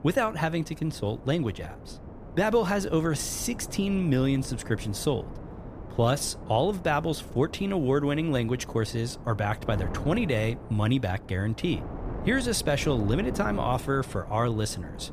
without having to consult language apps. Babel has over 16 million subscriptions sold. Plus, all of Babel's 14 award-winning language courses are backed by their 20-day money-back guarantee. Here's a special limited-time offer for our listeners.